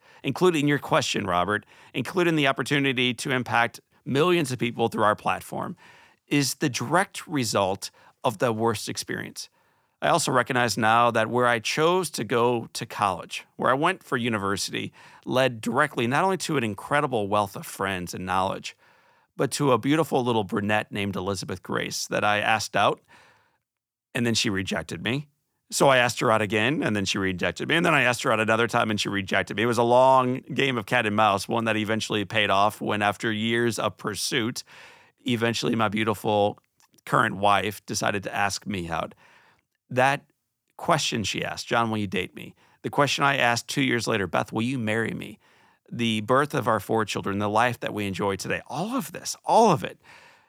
including your question, Robert, including the opportunity to impact millions of people through our platform, is the direct result of the worst experience. I also recognize now that where I chose to go to college, where I went for university, led directly not only to an incredible wealth of friends and knowledge, but to a beautiful little brunette named Elizabeth Grace that I asked out and then she rejected me. So I asked her out again and then she rejected me. And then I asked her out another time and she rejected me. It was a long game of cat and mouse, one that eventually paid off when, after years of pursuit, eventually my beautiful current wife decided to ask me out. That question she asked, John, will you date me? The question I asked two years later, Beth, will you marry me? The birth of our four children, the life that we enjoy today, all of this, all of it